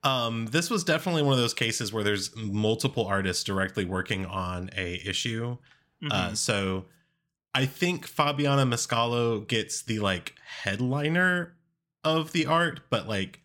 Um, this was definitely one of those cases where there's multiple artists directly working on a issue. Mm-hmm. Uh, so, I think Fabiana Mascalò gets the like headliner of the art, but like